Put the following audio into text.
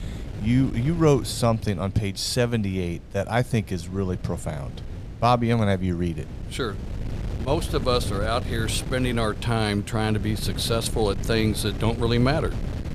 You, you wrote something on page 78 that I think is really profound. Bobby, I'm going to have you read it. Sure. Most of us are out here spending our time trying to be successful at things that don't really matter,